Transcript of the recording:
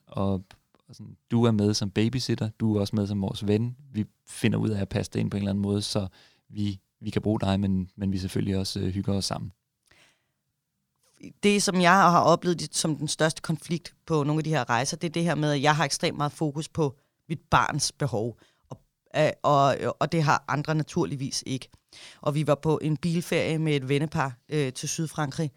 og, og sådan, du er med som babysitter, du er også med som vores ven. Vi finder ud af at passe det ind på en eller anden måde, så vi, vi kan bruge dig, men, men vi selvfølgelig også hygger os sammen. Det, som jeg har oplevet som den største konflikt på nogle af de her rejser, det er det her med, at jeg har ekstremt meget fokus på mit barns behov. Og, og, og det har andre naturligvis ikke. Og vi var på en bilferie med et vendepar øh, til Sydfrankrig,